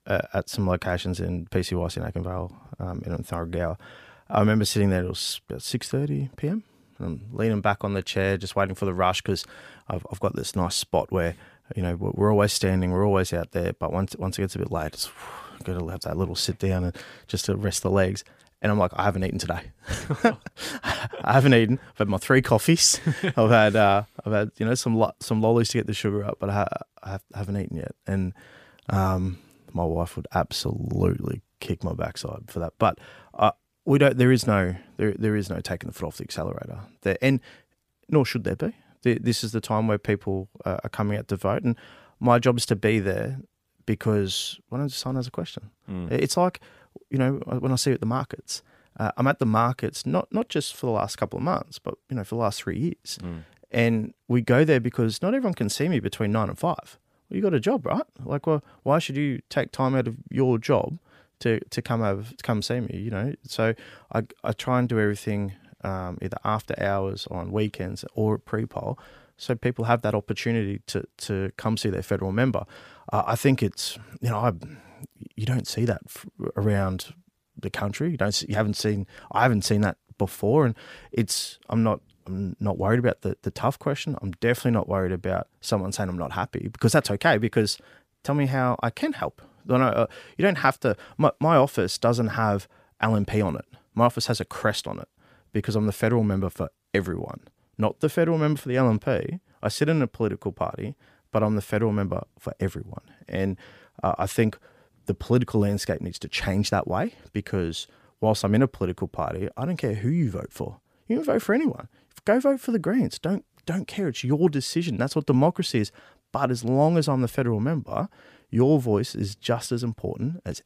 at, at some locations in PCYC in Aikenvale, um in Gower. I remember sitting there. It was about six thirty PM. and I'm leaning back on the chair, just waiting for the rush because I've I've got this nice spot where you know we're always standing, we're always out there. But once once it gets a bit late. it's got to have that little sit down and just to rest the legs, and I'm like, I haven't eaten today. I haven't eaten. I've had my three coffees. I've had uh, I've had you know some lo- some lollies to get the sugar up, but I, ha- I haven't eaten yet. And um, my wife would absolutely kick my backside for that. But uh, we don't. There is no there, there is no taking the foot off the accelerator. There. And nor should there be. The, this is the time where people uh, are coming out to vote, and my job is to be there. Because why don't you sign as a question? Mm. It's like, you know, when I see you at the markets, uh, I'm at the markets, not not just for the last couple of months, but, you know, for the last three years. Mm. And we go there because not everyone can see me between nine and five. Well, you got a job, right? Like, well, why should you take time out of your job to, to come have, to come see me, you know? So I, I try and do everything um, either after hours or on weekends or pre-poll. So people have that opportunity to, to come see their federal member. Uh, I think it's, you know, I, you don't see that f- around the country. You don't you haven't seen, I haven't seen that before. And it's, I'm not, am not worried about the, the tough question. I'm definitely not worried about someone saying I'm not happy because that's okay. Because tell me how I can help. You don't have to, my, my office doesn't have LMP on it. My office has a crest on it because I'm the federal member for everyone not the federal member for the LNP. I sit in a political party, but I'm the federal member for everyone. And uh, I think the political landscape needs to change that way because whilst I'm in a political party, I don't care who you vote for. You can vote for anyone. Go vote for the Greens. Don't, don't care. It's your decision. That's what democracy is. But as long as I'm the federal member, your voice is just as important as